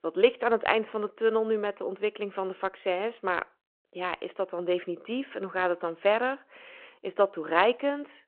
wat licht aan het eind van de tunnel nu met de ontwikkeling van de vaccins. Maar ja, is dat dan definitief en hoe gaat het dan verder? Is dat toereikend?